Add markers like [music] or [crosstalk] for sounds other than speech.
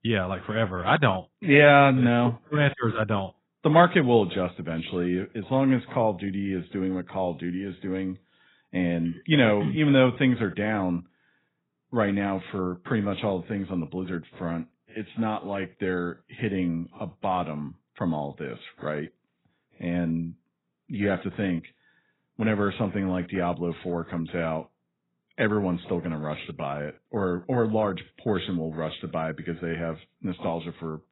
yeah, like forever. I don't. Yeah, There's no. The answer is I don't. The market will adjust eventually, as long as Call of Duty is doing what Call of Duty is doing, and you know, [laughs] even though things are down right now for pretty much all the things on the Blizzard front. It's not like they're hitting a bottom from all of this, right? And you have to think whenever something like Diablo 4 comes out, everyone's still going to rush to buy it, or or a large portion will rush to buy it because they have nostalgia for